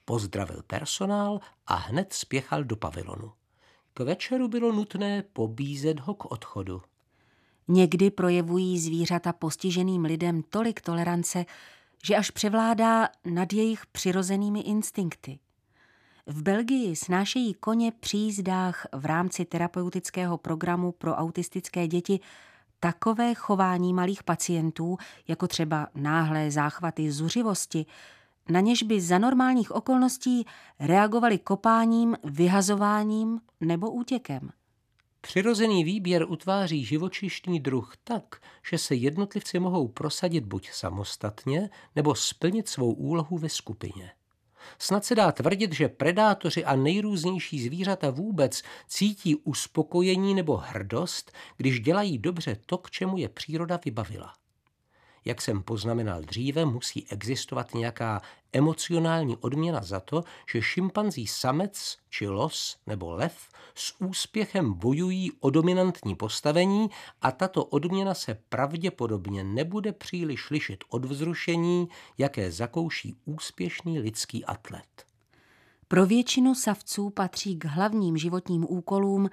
pozdravil personál a hned spěchal do pavilonu. K večeru bylo nutné pobízet ho k odchodu. Někdy projevují zvířata postiženým lidem tolik tolerance, že až převládá nad jejich přirozenými instinkty. V Belgii snášejí koně přízdách v rámci terapeutického programu pro autistické děti takové chování malých pacientů, jako třeba náhlé záchvaty zuřivosti, na něž by za normálních okolností reagovali kopáním, vyhazováním nebo útěkem. Přirozený výběr utváří živočištní druh tak, že se jednotlivci mohou prosadit buď samostatně, nebo splnit svou úlohu ve skupině. Snad se dá tvrdit, že predátoři a nejrůznější zvířata vůbec cítí uspokojení nebo hrdost, když dělají dobře to, k čemu je příroda vybavila jak jsem poznamenal dříve, musí existovat nějaká emocionální odměna za to, že šimpanzí samec či los nebo lev s úspěchem bojují o dominantní postavení a tato odměna se pravděpodobně nebude příliš lišit od vzrušení, jaké zakouší úspěšný lidský atlet. Pro většinu savců patří k hlavním životním úkolům